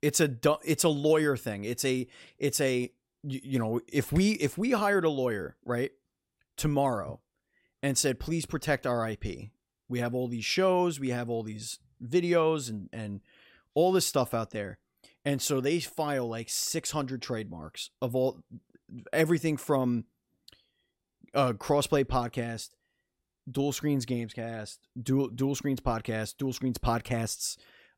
it's a it's a lawyer thing. It's a it's a you know if we if we hired a lawyer right tomorrow and said please protect our IP. We have all these shows, we have all these videos, and and all this stuff out there. And so they file like six hundred trademarks of all everything from a crossplay podcast, dual screens games cast, dual dual screens podcast, dual screens podcasts